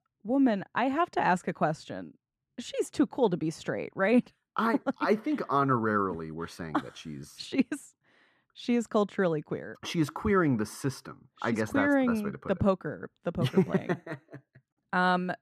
woman, I have to ask a question. She's too cool to be straight, right? I, I think honorarily, we're saying that she's she's she is culturally queer. She is queering the system. She's I guess that's the best way to put the it. The poker, the poker playing. Um.